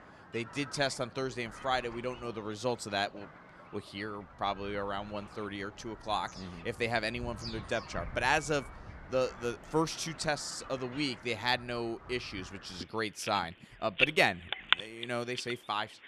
They did test on Thursday and Friday. We don't know the results of that. We'll. We'll hear probably around one thirty or two o'clock mm-hmm. if they have anyone from their depth chart. But as of the the first two tests of the week, they had no issues, which is a great sign. Uh, but again, you know they say five,